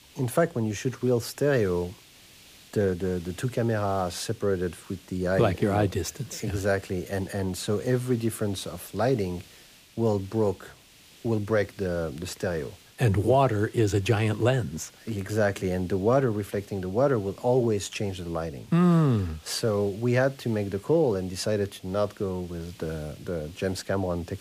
in fact, when you shoot real stereo... The, the, the two cameras separated with the eye. Like your you know. eye distance. Exactly. Yeah. And and so every difference of lighting will broke will break the, the stereo. And water is a giant lens. Exactly. And the water reflecting the water will always change the lighting. Mm. So we had to make the call and decided to not go with the, the James Cameron